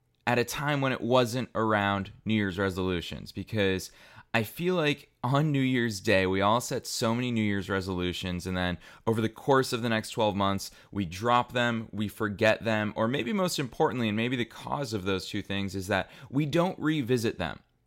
at a time when it wasn't around New Year's resolutions because. I feel like on New Year's Day, we all set so many New Year's resolutions, and then over the course of the next 12 months, we drop them, we forget them, or maybe most importantly, and maybe the cause of those two things is that we don't revisit them.